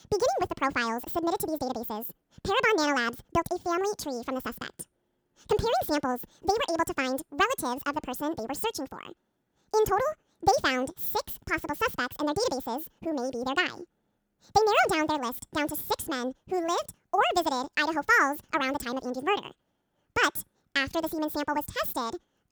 Beginning with the profiles submitted to these databases, Parabon Nanolabs built a family tree from the suspect. Comparing samples, they were able to find relatives of the person they were searching for. In total, they found six possible suspects in their databases who may be their guy. They narrowed down their list down to six men who lived or visited Idaho Falls around the time of Andrew's murder. But after the semen sample was tested,